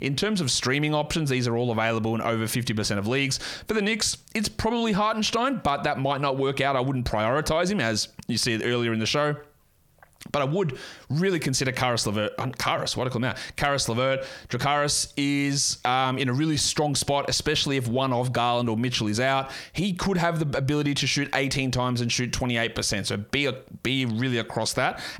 In terms of streaming options, these are all available in over 50% of leagues. For the Knicks, it's probably Hartenstein, but that might not work out. I wouldn't prioritize him as you see it earlier in the show. But I would really consider Karis Lavert. what do I call him now? Karis Lavert. Drakaris is um, in a really strong spot, especially if one of Garland or Mitchell is out. He could have the ability to shoot 18 times and shoot 28%. So be, a, be really across that